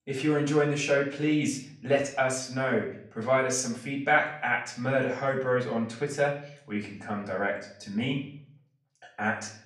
If you're enjoying the show, please let us know provide us some feedback at murder hobros on twitter or you can come direct to me at